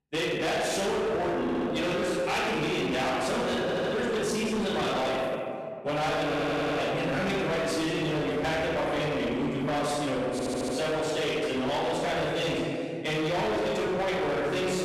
they, that's so important you know there's i can be in doubt some of the there's been seasons in my life when i've been like man did i make the right decision you know we've packed up our family and moved across you know several states and all those kind of things and you always get to a point where things